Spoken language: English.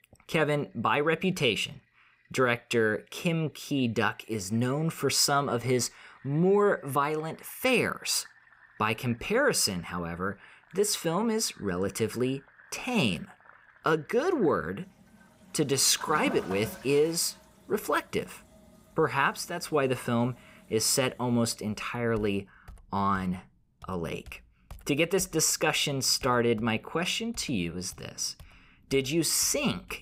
Kevin, by reputation, director Kim Ki Duck is known for some of his more violent fares. By comparison, however, this film is relatively tame. A good word to describe it with is reflective. Perhaps that's why the film is set almost entirely on a lake. To get this discussion started, my question to you is this Did you sink